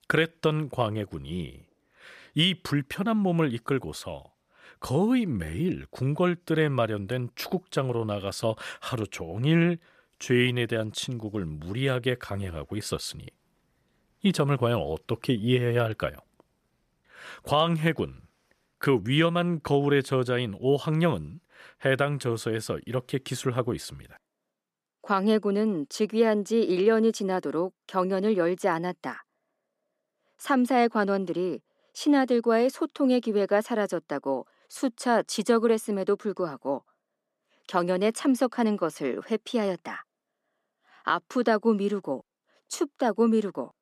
그랬던 광해군이 이 불편한 몸을 이끌고서 거의 매일 궁궐들에 마련된 추국장으로 나가서 하루 종일 죄인에 대한 친국을 무리하게 강행하고 있었으니, 이 점을 과연 어떻게 이해해야 할까요? 광해군, 그 위험한 거울의 저자인 오학령은 해당 저서에서 이렇게 기술하고 있습니다. 광해군은 즉위한 지 1년이 지나도록 경연을 열지 않았다. 삼사의 관원들이 신하들과의 소통의 기회가 사라졌다고, 수차 지적을 했음에도 불구하고 경연에 참석하는 것을 회피하였다. 아프다고 미루고 춥다고 미루고